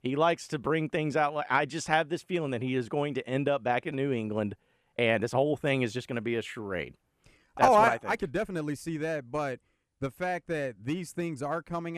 He likes to bring things out. like I just have this feeling that he is going to end up back in New England, and this whole thing is just going to be a charade. That's oh, what I, I, think. I could definitely see that, but the fact that these things are coming